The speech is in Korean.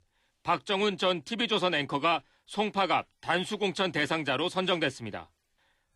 박정훈 전 tv조선 앵커가 송파 갑 단수 공천 대상자로 선정됐습니다.